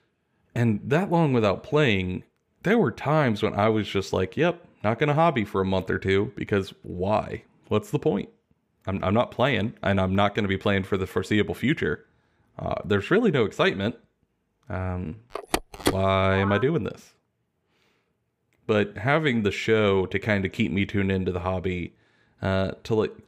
And that long without playing, there were times when I was just like, yep, not going to hobby for a month or two because why? What's the point? I'm, I'm not playing and I'm not going to be playing for the foreseeable future. Uh, there's really no excitement. Um, why am I doing this? But having the show to kind of keep me tuned into the hobby. Uh,